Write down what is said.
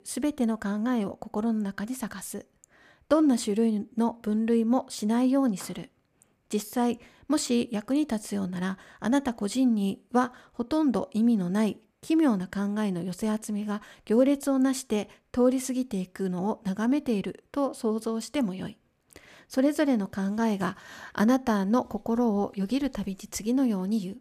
すべての考えを心の中に探す。どんな種類の分類もしないようにする。実際、もし役に立つようなら、あなた個人にはほとんど意味のない奇妙な考えの寄せ集めが行列を成して通り過ぎていくのを眺めていると想像してもよい。それぞれの考えがあなたの心をよぎるたびに次のように言う